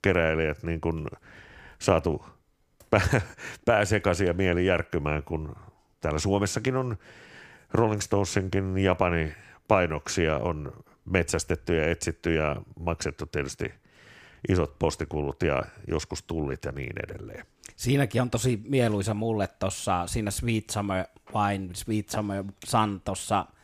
keräilijät niin kuin saatu pääsekaisia mieli järkkymään, kun täällä Suomessakin on Rolling Stonesenkin Japanin painoksia on metsästetty ja etsitty ja maksettu tietysti isot postikulut ja joskus tullit ja niin edelleen. Siinäkin on tosi mieluisa mulle tuossa siinä Sweet Summer Sweet Summer Sun tossa,